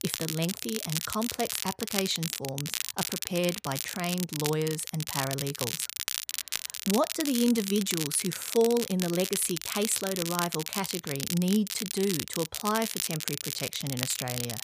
if the lengthy and complex application forms are prepared by trained lawyers and paralegals. What do the individuals who fall in the legacy caseload arrival category need to do to apply for temporary protection in Australia?